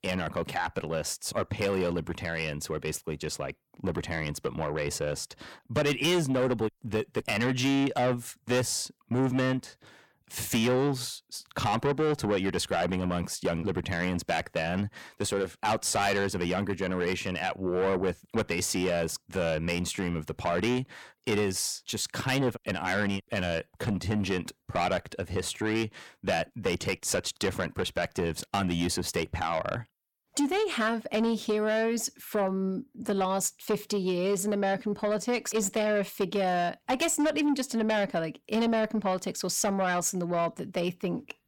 anarcho capitalists, or paleo libertarians, who are basically just like libertarians but more racist. But it is notable that the energy of this movement. Feels comparable to what you're describing amongst young libertarians back then, the sort of outsiders of a younger generation at war with what they see as the mainstream of the party. It is just kind of an irony and a contingent product of history that they take such different perspectives on the use of state power. Do they have any heroes from the last 50 years in American politics? Is there a figure, I guess not even just in America, like in American politics or somewhere else in the world that they think